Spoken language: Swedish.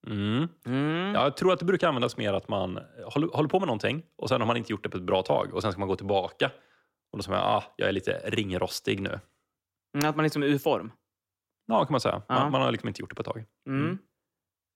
Mm. Mm. Ja, jag tror att det brukar användas mer att man håller på med någonting och sen har man inte gjort det på ett bra tag och sen ska man gå tillbaka. Och Då säger man att jag är lite ringrostig nu. Mm. Att man liksom är ur form. Ja, kan man säga. Man, ja. man har liksom inte gjort det på ett tag. Mm. Mm.